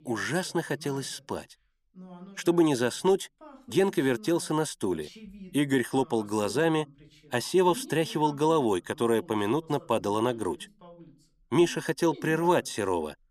ужасно хотелось спать. Чтобы не заснуть, Генка вертелся на стуле, Игорь хлопал глазами, а Сева встряхивал головой, которая поминутно падала на грудь. Миша хотел прервать Серова,